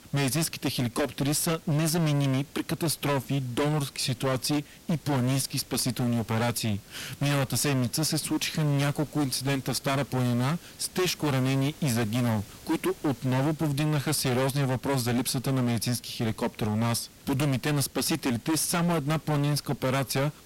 Медицинските хеликоптери са незаменими при катастрофи, донорски ситуации и планински спасителни операции. Миналата седмица се случиха няколко инцидента в Стара планина с тежко ранени и загинал, които отново повдигнаха сериозния въпрос за липсата на медицински хеликоптер у нас. По думите на спасителите, само една планинска операция,